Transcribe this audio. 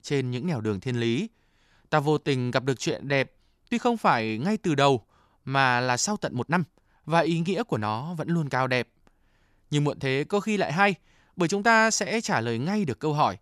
trên những nẻo đường thiên lý. Ta vô tình gặp được chuyện đẹp, tuy không phải ngay từ đầu, mà là sau tận một năm và ý nghĩa của nó vẫn luôn cao đẹp. Nhưng muộn thế có khi lại hay, bởi chúng ta sẽ trả lời ngay được câu hỏi